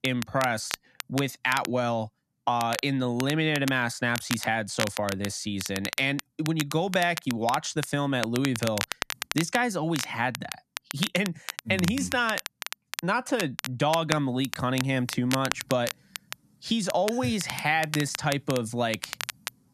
impressed with Atwell uh, in the limited amount of snaps he's had so far this season. And when you go back, you watch the film at Louisville. This guy's always had that. He and and he's not not to dog on Malik Cunningham too much, but he's always had this type of like